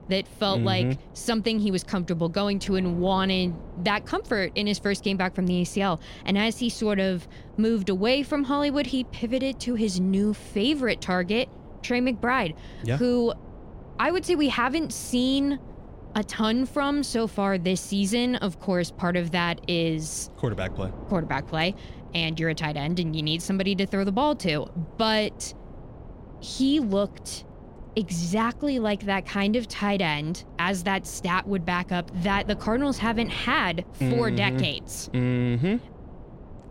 That felt mm-hmm. like something he was comfortable going to and wanted that comfort in his first game back from the ACL. And as he sort of moved away from Hollywood, he pivoted to his new favorite target, Trey McBride, yeah. who I would say we haven't seen a ton from so far this season. Of course, part of that is quarterback play. Quarterback play. And you're a tight end and you need somebody to throw the ball to. But he looked. Exactly like that kind of tight end as that stat would back up that the Cardinals haven't had for mm-hmm. decades. Mm-hmm.